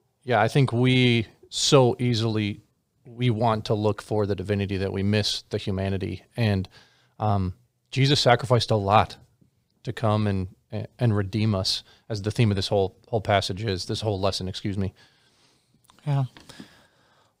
yeah, I think we so easily, we want to look for the divinity that we miss the humanity. And, um, Jesus sacrificed a lot to come and, and redeem us as the theme of this whole, whole passage is this whole lesson. Excuse me. Yeah.